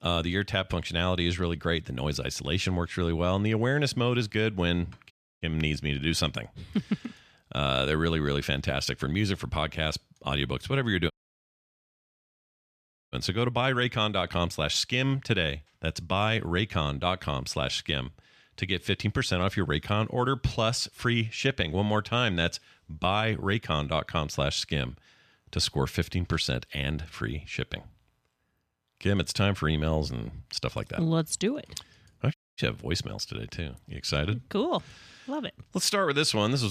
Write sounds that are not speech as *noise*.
Uh, the ear tap functionality is really great. The noise isolation works really well, and the awareness mode is good when Kim needs me to do something. *laughs* Uh, they're really, really fantastic for music, for podcasts, audiobooks, whatever you're doing. So go to buyraycon.com slash skim today. That's buyraycon.com slash skim to get 15% off your Raycon order plus free shipping. One more time, that's buyraycon.com slash skim to score 15% and free shipping. Kim, it's time for emails and stuff like that. Let's do it. I actually have voicemails today, too. You excited? Cool love it let's start with this one this